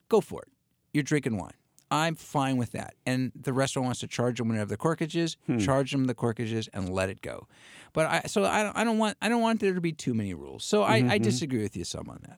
go for it you're drinking wine i'm fine with that and the restaurant wants to charge them whenever the corkage is hmm. charge them the corkage and let it go but i so I don't, I don't want i don't want there to be too many rules so mm-hmm. I, I disagree with you some on